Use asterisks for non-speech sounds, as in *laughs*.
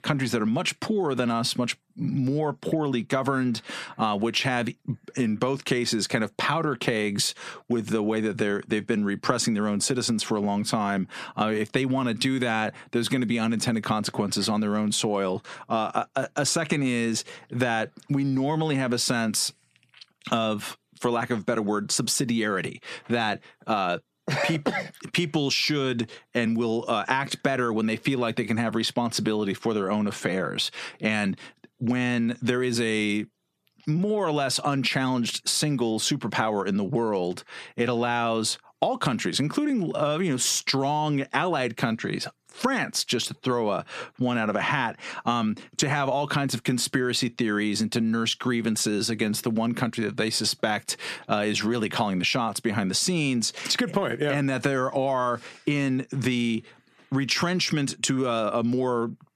countries that are much poorer than us much more poorly governed uh, which have in both cases kind of powder kegs with the way that they're they've been repressing their own citizens for a long time, uh, if they want to do that, there's going to be unintended consequences on their own soil. Uh, a, a second is that we normally have a sense of, for lack of a better word, subsidiarity, that uh, peop- *laughs* people should and will uh, act better when they feel like they can have responsibility for their own affairs, and when there is a more or less unchallenged single superpower in the world, it allows all countries, including uh, you know strong allied countries, France, just to throw a one out of a hat um, to have all kinds of conspiracy theories and to nurse grievances against the one country that they suspect uh, is really calling the shots behind the scenes it 's a good point point. Yeah. and that there are in the retrenchment to a, a more